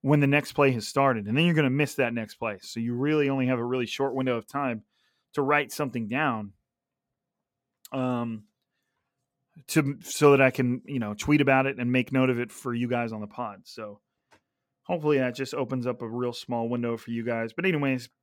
when the next play has started, and then you're going to miss that next play. So you really only have a really short window of time to write something down, um, to so that I can you know tweet about it and make note of it for you guys on the pod. So hopefully that yeah, just opens up a real small window for you guys but anyways